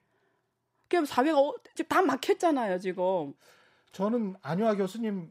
그럼 사회가 다 막혔잖아요. 지금. 저는 안유아 교수님